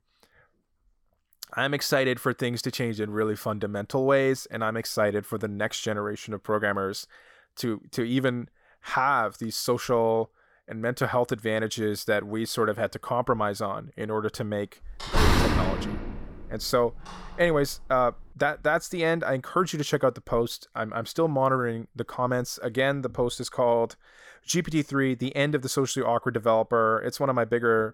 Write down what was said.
i'm excited for things to change in really fundamental ways and i'm excited for the next generation of programmers to to even have these social and mental health advantages that we sort of had to compromise on in order to make great technology and so Anyways, uh, that that's the end. I encourage you to check out the post. I'm, I'm still monitoring the comments. Again, the post is called "GPT-3: The End of the Socially Awkward Developer." It's one of my bigger